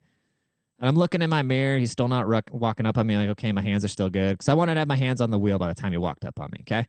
And I'm looking in my mirror. He's still not ruck- walking up on me, like okay, my hands are still good because I wanted to have my hands on the wheel by the time he walked up on me, okay?